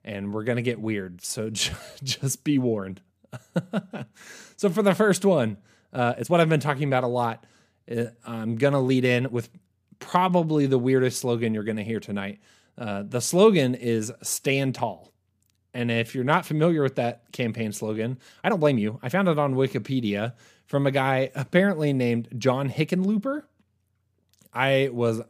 and we're going to get weird, so just be warned. so for the first one, uh, it's what I've been talking about a lot. I'm going to lead in with Probably the weirdest slogan you're going to hear tonight. Uh, the slogan is Stand Tall. And if you're not familiar with that campaign slogan, I don't blame you. I found it on Wikipedia from a guy apparently named John Hickenlooper. I was